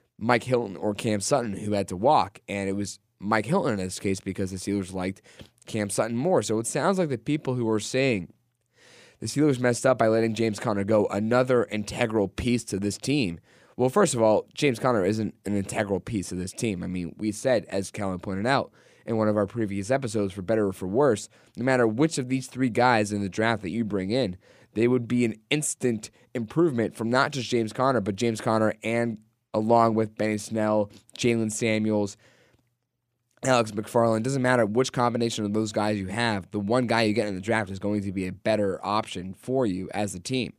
Mike Hilton or Cam Sutton who had to walk, and it was Mike Hilton in this case because the Steelers liked Cam Sutton more. So it sounds like the people who were saying the Steelers messed up by letting James Conner go another integral piece to this team. Well, first of all, James Conner isn't an integral piece of this team. I mean, we said, as Calvin pointed out, in one of our previous episodes, for better or for worse, no matter which of these three guys in the draft that you bring in, they would be an instant improvement from not just James Conner, but James Conner and along with Benny Snell, Jalen Samuels, Alex McFarlane. It doesn't matter which combination of those guys you have, the one guy you get in the draft is going to be a better option for you as a team.